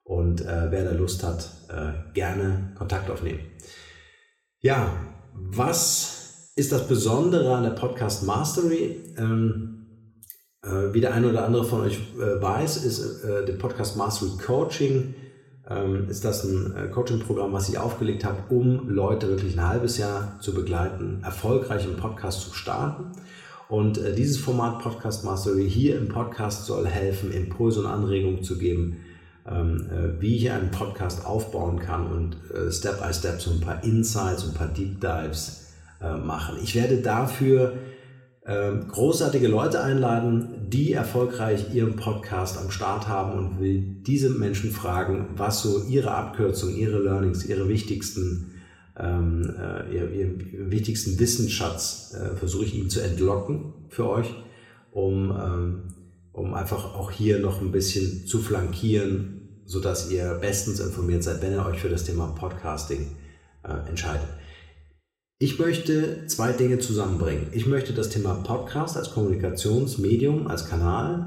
und äh, wer da Lust hat, äh, gerne Kontakt aufnehmen. Ja, was ist das Besondere an der Podcast Mastery? Ähm, äh, wie der ein oder andere von euch äh, weiß, ist äh, der Podcast Mastery Coaching, ähm, ist das ein äh, Coaching Programm, was ich aufgelegt habe, um Leute wirklich ein halbes Jahr zu begleiten, erfolgreich im Podcast zu starten. Und äh, dieses Format Podcast Mastery hier im Podcast soll helfen, Impulse und Anregungen zu geben, äh, wie ich einen Podcast aufbauen kann und äh, step by step so ein paar Insights, so ein paar Deep Dives äh, machen. Ich werde dafür äh, großartige Leute einladen, die erfolgreich ihren Podcast am Start haben und will diese Menschen fragen, was so ihre Abkürzung, ihre Learnings, ihre wichtigsten, ähm, ihren ihre wichtigsten Wissensschatz äh, versuche ich ihnen zu entlocken für euch, um, ähm, um einfach auch hier noch ein bisschen zu flankieren so dass ihr bestens informiert seid, wenn ihr euch für das Thema Podcasting äh, entscheidet. Ich möchte zwei Dinge zusammenbringen. Ich möchte das Thema Podcast als Kommunikationsmedium, als Kanal